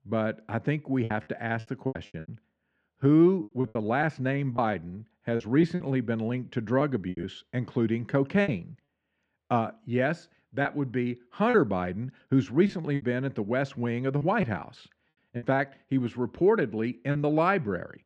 But I think we have to ask the question, who with the last name Biden, has recently been linked to drug abuse, including cocaine? Uh, yes, that would be Hunter Biden, who's recently been at the West Wing of the White House. In fact, he was reportedly in the library.